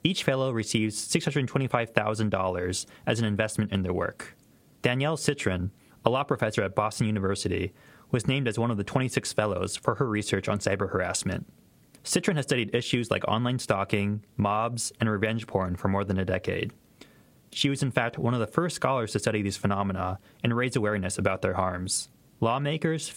Each fellow receives $625,000 as an investment in their work. Danielle Citron, a law professor at Boston University was named as one of the 26 fellows for her research on cyber harassment citrin has studied issues like online stalking mobs and revenge porn for more than a decade she was in fact one of the first scholars to study these phenomena and raise awareness about their harms lawmakers